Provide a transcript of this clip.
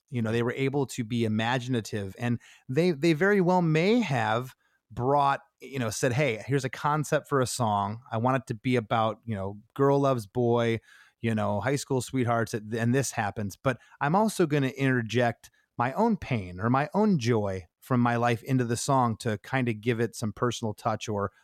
you know, they were able to be imaginative and they they very well may have brought, you know, said, hey, here's a concept for a song. I want it to be about, you know, Girl Loves Boy you know high school sweethearts and this happens but i'm also going to interject my own pain or my own joy from my life into the song to kind of give it some personal touch or